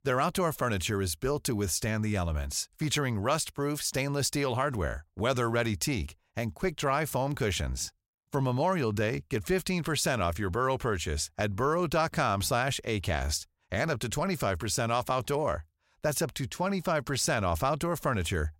Their outdoor furniture is built to withstand the elements, featuring rust-proof stainless steel hardware, weather-ready teak, and quick dry foam cushions. For Memorial Day, get 15% off your burrow purchase at burrow.com/acast and up to 25% off outdoor. That's up to 25% off outdoor furniture